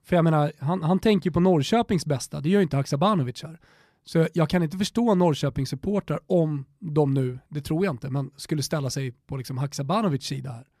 För jag menar, han, han tänker ju på Norrköpings bästa, det gör ju inte Haxabanovic här. Så jag kan inte förstå Norrköpings supportrar om de nu, det tror jag inte, men skulle ställa sig på Haksabanovic liksom sida. här.